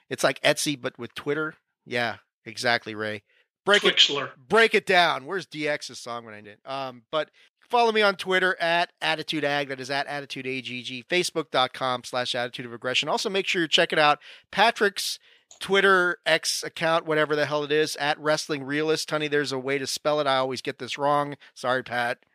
It's like Etsy, but with Twitter. Yeah, exactly, Ray. Break Twixler. it. Break it down. Where's DX's song when I did? Um, but. Follow me on Twitter at Attitude Ag. That is at AttitudeAgg. Facebook.com slash Attitude A-G-G, of Aggression. Also, make sure you check it out. Patrick's Twitter X account, whatever the hell it is, at Wrestling Realist. Honey, there's a way to spell it. I always get this wrong. Sorry, Pat.